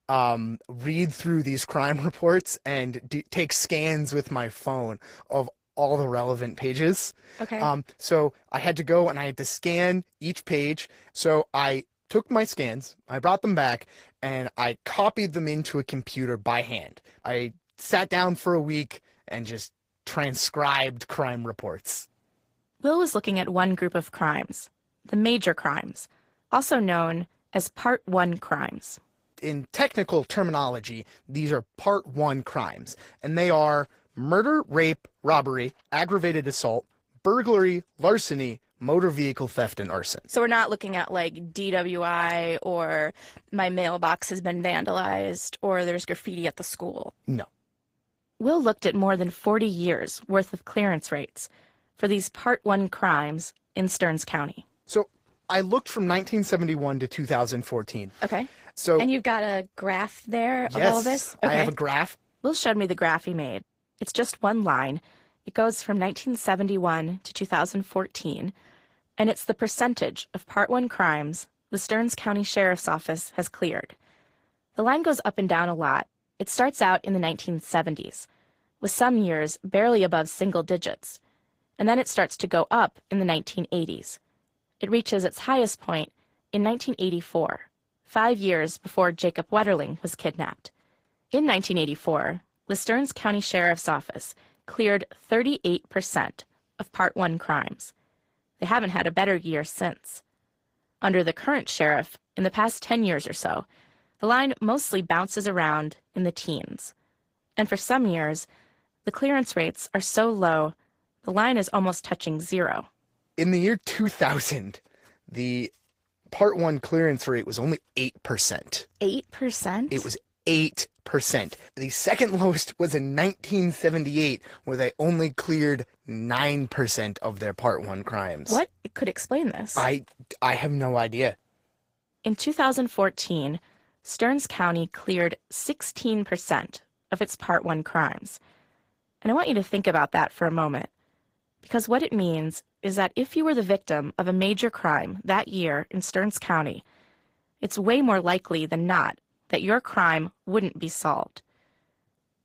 um, read through these crime reports and d- take scans with my phone of all all the relevant pages okay um so i had to go and i had to scan each page so i took my scans i brought them back and i copied them into a computer by hand i sat down for a week and just transcribed crime reports. will was looking at one group of crimes the major crimes also known as part one crimes. in technical terminology these are part one crimes and they are murder, rape, robbery, aggravated assault, burglary, larceny, motor vehicle theft, and arson. so we're not looking at like dwi or my mailbox has been vandalized or there's graffiti at the school. no. will looked at more than 40 years worth of clearance rates for these part one crimes in stearns county. so i looked from 1971 to 2014 okay so and you've got a graph there yes, of all this okay. i have a graph will showed me the graph he made. It's just one line. It goes from 1971 to 2014, and it's the percentage of Part 1 crimes the Stearns County Sheriff's Office has cleared. The line goes up and down a lot. It starts out in the 1970s, with some years barely above single digits, and then it starts to go up in the 1980s. It reaches its highest point in 1984, five years before Jacob Wetterling was kidnapped. In 1984, Stearns County Sheriff's Office cleared 38 percent of part one crimes. They haven't had a better year since. under the current sheriff, in the past 10 years or so, the line mostly bounces around in the teens and for some years the clearance rates are so low the line is almost touching zero In the year 2000, the part one clearance rate was only eight percent eight percent it was eight. Percent. The second lowest was in 1978, where they only cleared nine percent of their Part One crimes. What could explain this? I, I have no idea. In 2014, Stearns County cleared sixteen percent of its Part One crimes, and I want you to think about that for a moment, because what it means is that if you were the victim of a major crime that year in Stearns County, it's way more likely than not that your crime wouldn't be solved